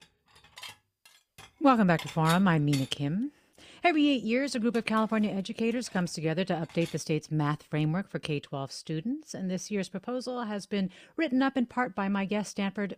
Welcome back to Forum. I'm Mina Kim. Every eight years, a group of California educators comes together to update the state's math framework for K 12 students. And this year's proposal has been written up in part by my guest, Stanford